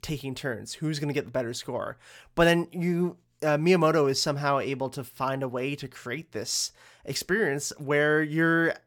taking turns. Who's going to get the better score? But then you uh, Miyamoto is somehow able to find a way to create this experience where you're